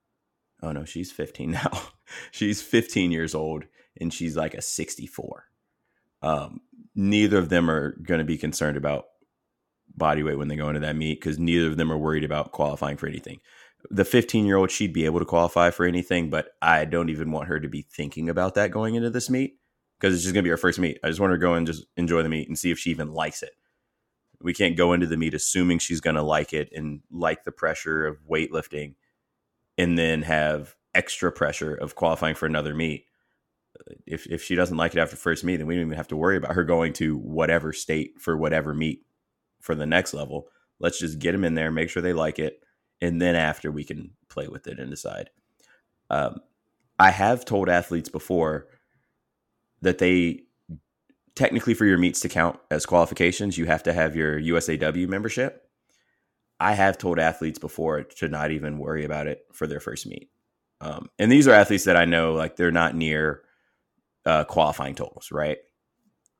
Oh no, she's 15 now. she's 15 years old and she's like a 64. Um, neither of them are going to be concerned about body weight when they go into that meet because neither of them are worried about qualifying for anything. The 15 year old, she'd be able to qualify for anything, but I don't even want her to be thinking about that going into this meet because it's just going to be our first meet. I just want her to go and just enjoy the meet and see if she even likes it. We can't go into the meet assuming she's going to like it and like the pressure of weightlifting, and then have extra pressure of qualifying for another meet. If, if she doesn't like it after first meet, then we don't even have to worry about her going to whatever state for whatever meet for the next level. Let's just get them in there, make sure they like it, and then after we can play with it and decide. Um, I have told athletes before that they. Technically, for your meets to count as qualifications, you have to have your USAW membership. I have told athletes before to not even worry about it for their first meet. Um, and these are athletes that I know, like, they're not near uh, qualifying totals, right?